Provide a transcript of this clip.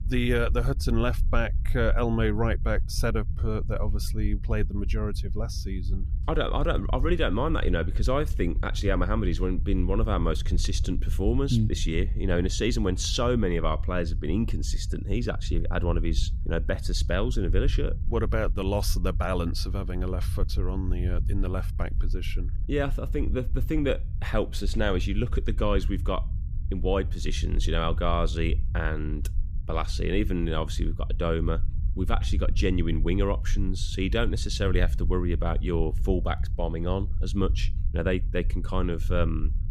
the the, uh, the Hutton left back, uh, Elmo right back setup uh, that obviously played the majority of last season. I don't, I don't, I really don't mind that, you know, because I think actually Al yeah, Muhammad has been one of our most consistent performers mm. this year. You know, in a season when so many of our players have been inconsistent, he's actually had one of his you know better spells in a Villa shirt. What about the loss of the balance of having a left footer on the uh, in the left back position? Yeah, I, th- I think the the thing that helps us now is you look at the guys we've got in wide positions. You know, Ghazi and Balassi, and even you know, obviously we've got Adoma we've actually got genuine winger options so you don't necessarily have to worry about your fullbacks bombing on as much you know, they they can kind of um,